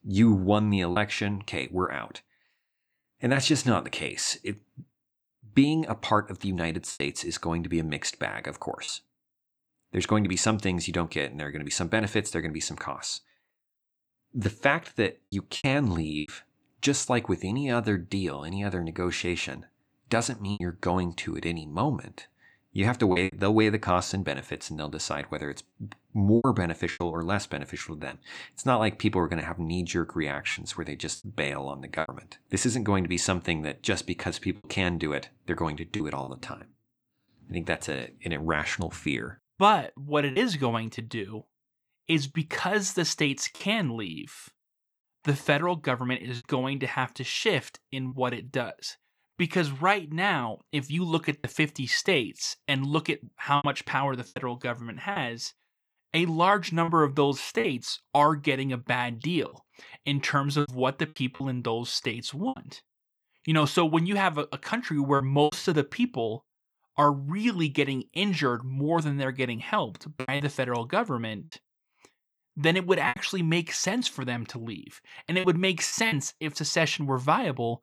you won the election okay we're out and that's just not the case it, being a part of the united states is going to be a mixed bag of course there's going to be some things you don't get and there are going to be some benefits there are going to be some costs the fact that you can leave just like with any other deal any other negotiation doesn't mean you're going to at any moment. You have to weigh, they'll weigh the costs and benefits and they'll decide whether it's more beneficial or less beneficial to them. It's not like people are going to have knee jerk reactions where they just bail on the government. This isn't going to be something that just because people can do it, they're going to do it all the time. I think that's a, an irrational fear. But what it is going to do is because the states can leave, the federal government is going to have to shift in what it does because right now if you look at the 50 states and look at how much power the federal government has a large number of those states are getting a bad deal in terms of what the people in those states want you know so when you have a, a country where most of the people are really getting injured more than they're getting helped by the federal government then it would actually make sense for them to leave and it would make sense if secession were viable